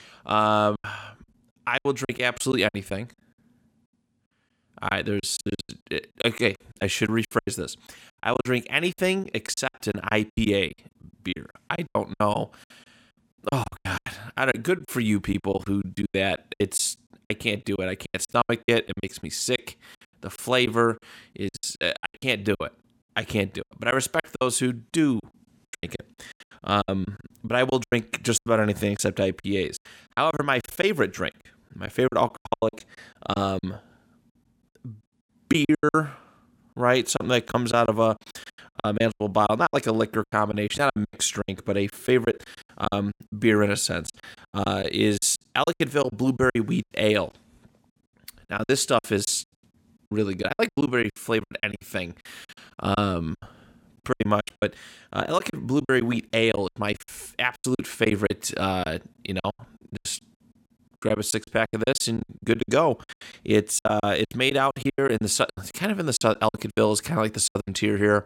I will drink absolutely anything. All right, there's, there's okay, I should rephrase this i will drink anything except an ipa beer i don't know oh god i don't good for you people who do that it's i can't do it i can't stomach it it makes me sick the flavor is uh, i can't do it i can't do it but i respect those who do drink it um, but i will drink just about anything except ipas however my favorite drink my favorite alcoholic um, beer Right, something that comes out of a a manageable bottle, not like a liquor combination, not a mixed drink, but a favorite um, beer in a sense, uh, is Ellicottville Blueberry Wheat Ale. Now, this stuff is really good. I like blueberry flavored anything, um, pretty much, but uh, Ellicott Blueberry Wheat Ale is my absolute favorite, uh, you know, just. Grab a six-pack of this and good to go. It's uh, it's made out here in the su- kind of in the su- Ellicottville is kind of like the southern tier here